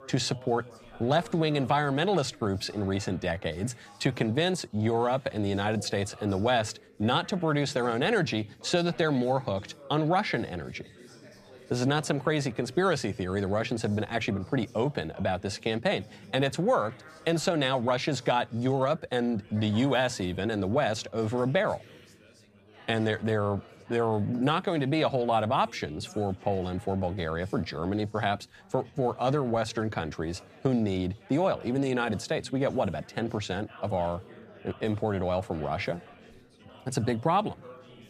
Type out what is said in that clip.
to support left-wing environmentalist groups in recent decades to convince Europe and the United States and the West not to produce their own energy so that they're more hooked on Russian energy. This is not some crazy conspiracy theory. The Russians have been actually been pretty open about this campaign. And it's worked. And so now Russia's got Europe and the US even and the West over a barrel. And there, there, there are not going to be a whole lot of options for Poland, for Bulgaria, for Germany perhaps, for, for other Western countries who need the oil. Even the United States, we get what, about 10% of our imported oil from Russia? That's a big problem.